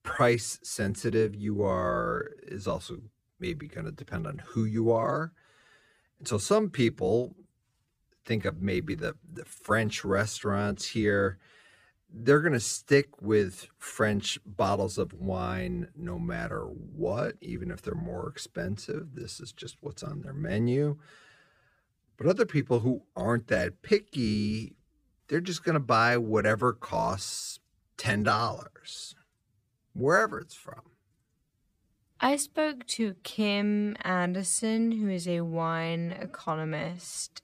price sensitive you are is also maybe going to depend on who you are and so some people think of maybe the the french restaurants here. They're going to stick with French bottles of wine no matter what, even if they're more expensive. This is just what's on their menu. But other people who aren't that picky, they're just going to buy whatever costs $10 wherever it's from. I spoke to Kim Anderson, who is a wine economist,